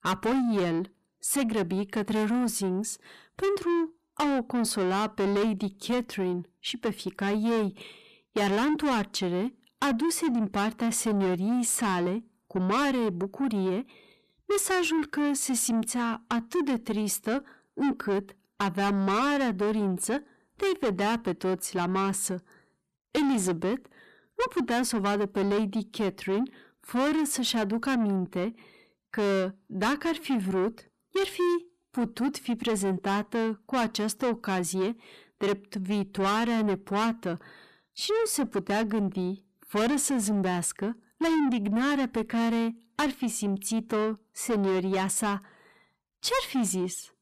Apoi el se grăbi către Rosings pentru a o consola pe Lady Catherine și pe fica ei, iar la întoarcere aduse din partea senioriei sale, cu mare bucurie, mesajul că se simțea atât de tristă încât avea marea dorință te vedea pe toți la masă. Elizabeth nu putea să o vadă pe Lady Catherine fără să-și aducă aminte că, dacă ar fi vrut, i-ar fi putut fi prezentată cu această ocazie drept viitoarea nepoată și nu se putea gândi, fără să zâmbească, la indignarea pe care ar fi simțit-o senioria sa. Ce-ar fi zis?